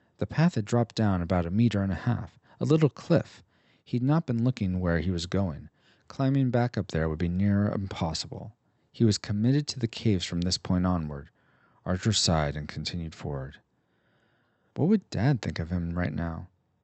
the path had dropped down about a meter and a half a little cliff he'd not been looking where he was going climbing back up there would be near impossible he was committed to the caves from this point onward archer sighed and continued forward what would dad think of him right now